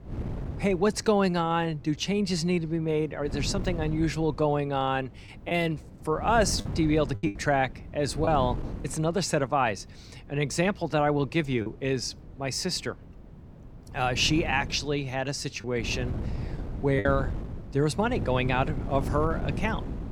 hey, what's going on? Do changes need to be made? Are there something unusual going on? And for us to be able to keep track as well, it's another set of eyes. An example that I will give you is my sister. Uh, she actually had a situation where there was money going out of her account